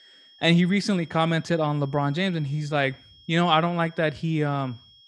and he recently commented on LeBron James and he's like, you know, I don't like that he um